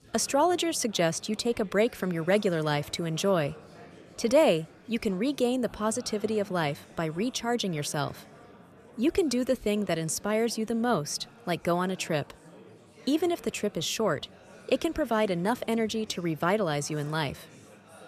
Astrologers suggest you take a break from your regular life to enjoy. Today, you can regain the positivity of life by recharging yourself. You can do the thing that inspires you the most, like go on a trip. Even if the trip is short, it can provide enough energy to revitalize you in life